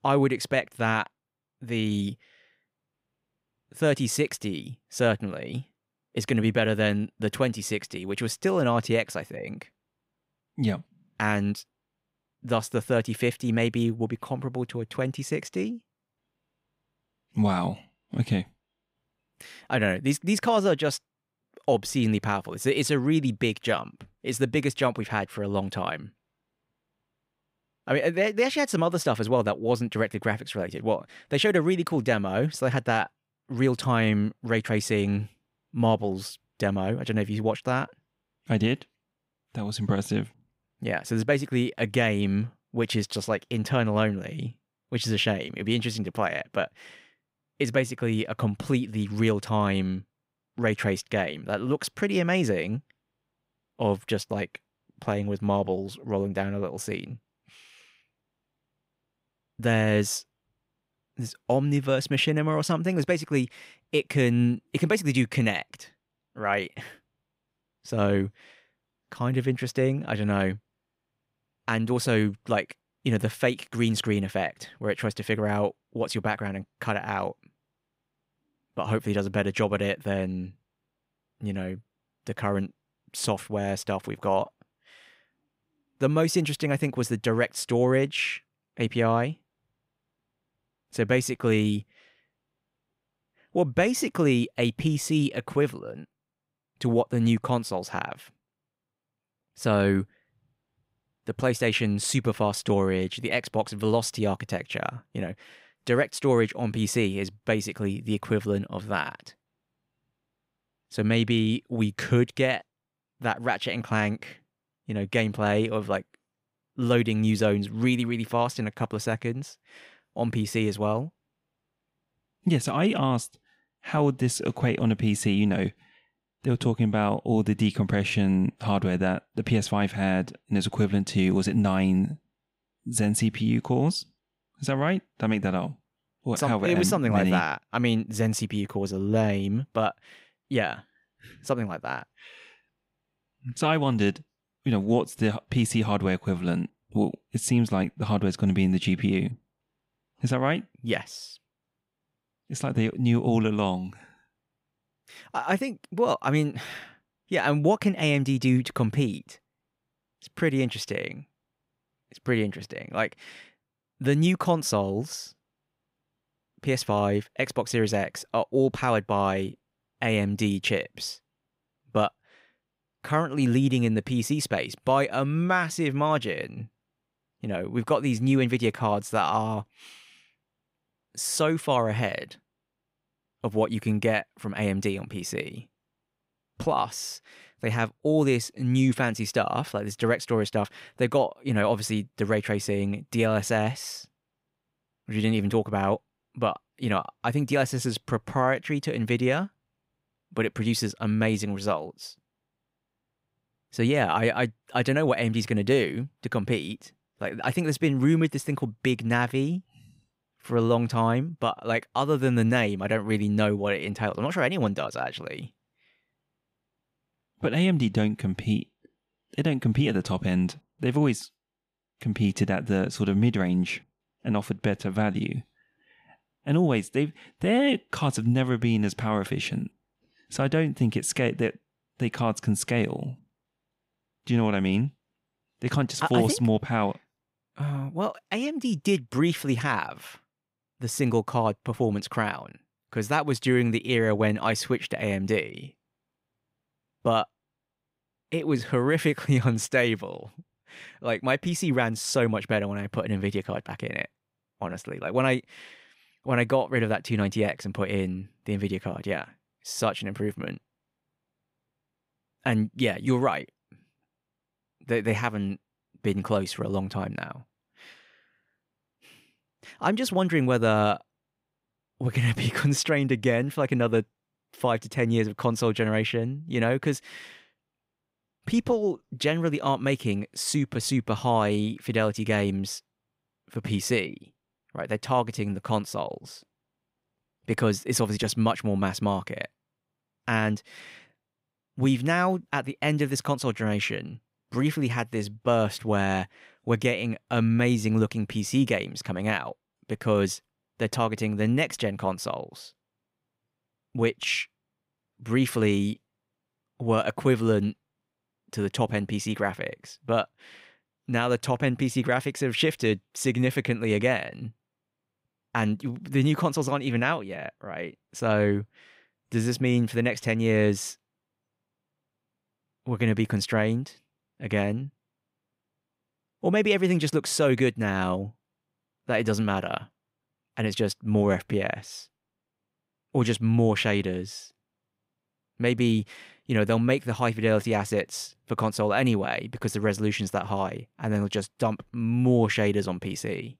I would expect that the 3060, certainly, is going to be better than the 2060, which was still an RTX, I think. Yeah. And thus the 3050 maybe will be comparable to a 2060. Wow. Okay. I don't know. These these cars are just obscenely powerful. It's, it's a really big jump. It's the biggest jump we've had for a long time. I mean, they they actually had some other stuff as well that wasn't directly graphics related. Well, they showed a really cool demo. So they had that real time ray tracing marbles demo. I don't know if you watched that. I did. That was impressive. Yeah. So there's basically a game which is just like internal only, which is a shame. It would be interesting to play it, but is basically a completely real time ray traced game that looks pretty amazing of just like playing with marbles rolling down a little scene there's this omniverse machinima or something basically it can it can basically do connect right so kind of interesting i don't know and also like you know the fake green screen effect where it tries to figure out what's your background and cut it out but hopefully does a better job at it than, you know, the current software stuff we've got. The most interesting, I think, was the direct storage API. So basically. Well, basically a PC equivalent to what the new consoles have. So the PlayStation super fast storage, the Xbox velocity architecture, you know. Direct storage on PC is basically the equivalent of that. So maybe we could get that ratchet and clank, you know, gameplay of like loading new zones really, really fast in a couple of seconds on PC as well. Yeah, so I asked how would this equate on a PC? You know, they were talking about all the decompression hardware that the PS5 had and is equivalent to was it nine Zen CPU cores? Is that right? Did I make that up? It was M- something Mini? like that. I mean Zen CPU cores are lame, but yeah. Something like that. So I wondered, you know, what's the PC hardware equivalent? Well, it seems like the hardware's gonna be in the GPU. Is that right? Yes. It's like they knew all along. I, I think well, I mean yeah, and what can AMD do to compete? It's pretty interesting. It's pretty interesting. Like the new consoles PS5 Xbox Series X are all powered by AMD chips but currently leading in the PC space by a massive margin you know we've got these new Nvidia cards that are so far ahead of what you can get from AMD on PC Plus, they have all this new fancy stuff, like this direct story stuff. They've got, you know, obviously the ray tracing, DLSS, which we didn't even talk about. But, you know, I think DLSS is proprietary to NVIDIA, but it produces amazing results. So, yeah, I, I, I don't know what AMD's going to do to compete. Like, I think there's been rumored this thing called Big Navi for a long time. But, like, other than the name, I don't really know what it entails. I'm not sure anyone does, actually. But AMD don't compete. They don't compete at the top end. They've always competed at the sort of mid-range and offered better value. And always, their cards have never been as power-efficient. So I don't think it's that scale- the cards can scale. Do you know what I mean? They can't just force think, more power. Uh, well, AMD did briefly have the single-card performance crown because that was during the era when I switched to AMD but it was horrifically unstable like my pc ran so much better when i put an nvidia card back in it honestly like when i when i got rid of that 290x and put in the nvidia card yeah such an improvement and yeah you're right they, they haven't been close for a long time now i'm just wondering whether we're gonna be constrained again for like another Five to 10 years of console generation, you know, because people generally aren't making super, super high fidelity games for PC, right? They're targeting the consoles because it's obviously just much more mass market. And we've now, at the end of this console generation, briefly had this burst where we're getting amazing looking PC games coming out because they're targeting the next gen consoles. Which briefly were equivalent to the top end PC graphics. But now the top end PC graphics have shifted significantly again. And the new consoles aren't even out yet, right? So, does this mean for the next 10 years, we're going to be constrained again? Or maybe everything just looks so good now that it doesn't matter and it's just more FPS or just more shaders. Maybe, you know, they'll make the high fidelity assets for console anyway because the resolutions that high and then they'll just dump more shaders on PC.